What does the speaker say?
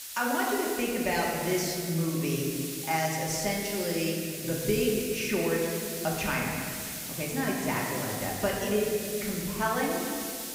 I want you to think about this movie. As essentially the big short of China. Okay, it's not exactly like that, but it is compelling.